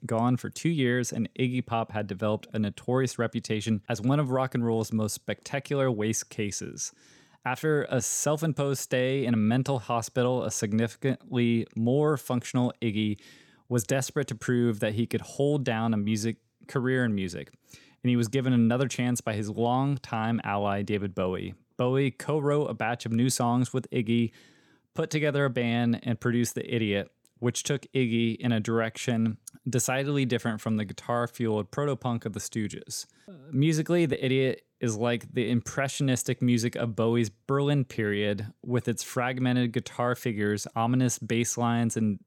gone for two years, and Iggy Pop had developed a notorious reputation as one of rock and roll's most spectacular waste cases. After a self-imposed stay in a mental hospital, a significantly more functional Iggy was desperate to prove that he could hold down a music career in music and he was given another chance by his longtime ally David Bowie. Bowie co-wrote a batch of new songs with Iggy, put together a band and produced The Idiot, which took Iggy in a direction decidedly different from the guitar-fueled proto-punk of the Stooges. Musically, The Idiot is like the impressionistic music of Bowie's Berlin period, with its fragmented guitar figures, ominous bass lines, and